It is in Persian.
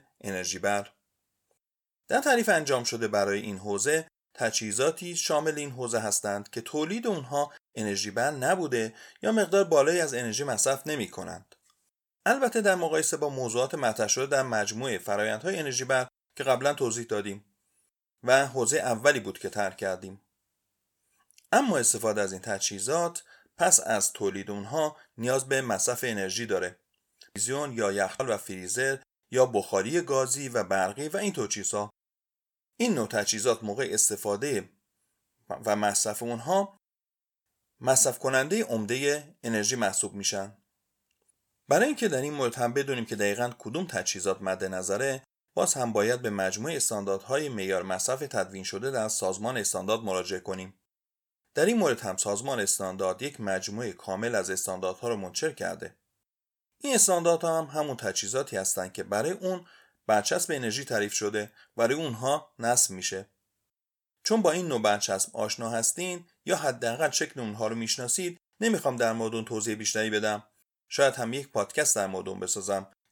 انرژی بر. در تعریف انجام شده برای این حوزه تجهیزاتی شامل این حوزه هستند که تولید اونها انرژی بر نبوده یا مقدار بالایی از انرژی مصرف نمی کنند. البته در مقایسه با موضوعات مطرح شده در مجموعه فرایندهای انرژی بعد که قبلا توضیح دادیم و حوزه اولی بود که ترک کردیم اما استفاده از این تجهیزات پس از تولید اونها نیاز به مصرف انرژی داره تلویزیون یا یخچال و فریزر یا بخاری گازی و برقی و این تو چیزها این نوع تجهیزات موقع استفاده و مصرف اونها مصرف کننده عمده انرژی محسوب میشن برای اینکه در این مورد هم بدونیم که دقیقا کدوم تجهیزات مد نظره باز هم باید به مجموعه استانداردهای معیار مصرف تدوین شده در سازمان استاندارد مراجعه کنیم در این مورد هم سازمان استاندارد یک مجموعه کامل از استانداردها رو منتشر کرده این استانداردها هم همون تجهیزاتی هستند که برای اون برچسب انرژی تعریف شده و برای اونها نصب میشه چون با این نوع برچسب آشنا هستین یا حداقل شکل اونها رو میشناسید نمیخوام در مورد توضیح بیشتری بدم شاید هم یک پادکست در موردون بسازم